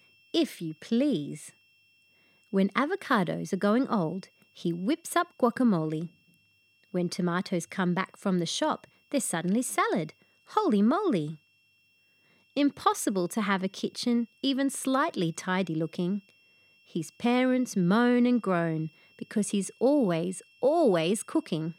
if you please. When avocados are going old, he whips up guacamole. When tomatoes come back from the shop, they're suddenly salad. Holy moly! Impossible to have a kitchen even slightly tidy looking his parents moan and groan because he's always always cooking